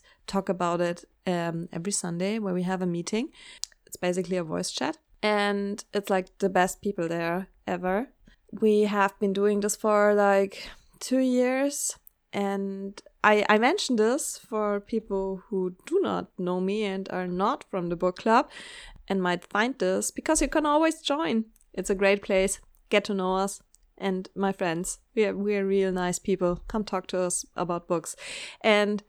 talk about it um, every Sunday where we have a meeting. It's basically a voice chat and it's like the best people there ever. We have been doing this for like two years and I, I mentioned this for people who do not know me and are not from the book club and might find this because you can always join. It's a great place. get to know us and my friends we are, we are real nice people come talk to us about books and